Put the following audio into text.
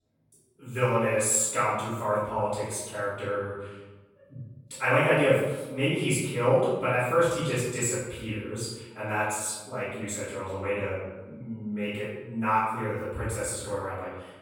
villainous gone too far with politics character, I like the idea of maybe he's killed, but at first he just disappears, and that's like you said, Charles, a way to make it not clear that the princess is going around like